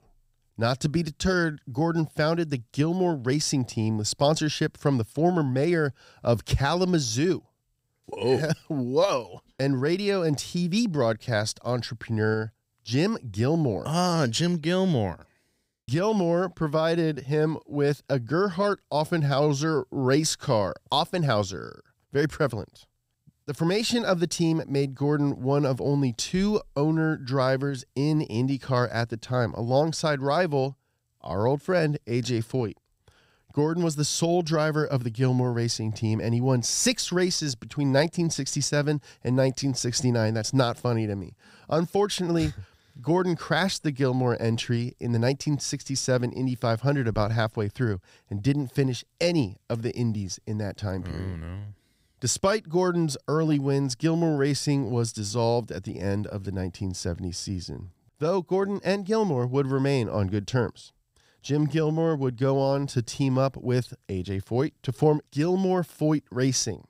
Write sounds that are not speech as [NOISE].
Not to be deterred, Gordon founded the Gilmore Racing Team with sponsorship from the former mayor of Kalamazoo. Whoa. [LAUGHS] Whoa. And radio and TV broadcast entrepreneur, Jim Gilmore. Ah, Jim Gilmore. Gilmore provided him with a Gerhardt Offenhauser race car. Offenhauser. Very prevalent. The formation of the team made Gordon one of only two owner drivers in IndyCar at the time, alongside rival, our old friend, AJ Foyt. Gordon was the sole driver of the Gilmore racing team, and he won six races between 1967 and 1969. That's not funny to me. Unfortunately, [LAUGHS] Gordon crashed the Gilmore entry in the 1967 Indy 500 about halfway through and didn't finish any of the Indies in that time period. Oh, no. Despite Gordon's early wins, Gilmore Racing was dissolved at the end of the 1970 season, though Gordon and Gilmore would remain on good terms. Jim Gilmore would go on to team up with AJ Foyt to form Gilmore Foyt Racing,